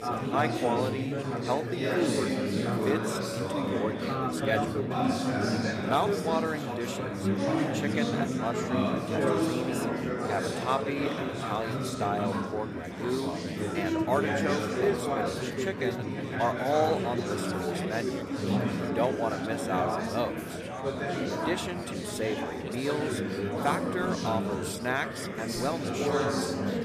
with high quality, healthy food that fits into your daily schedule. Mouth watering dishes like chicken and mushroom tetrazzini cavatappi and italian-style pork ragu and artichoke and spinach chicken are all on this week's menu, and you don't want to miss out on those. in addition to savory meals, factor offers snacks and wellness shots,